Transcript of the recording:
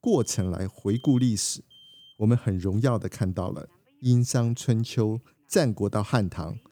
过程来回顾历史，我们很荣耀的看到了殷商、春秋、战国到汉唐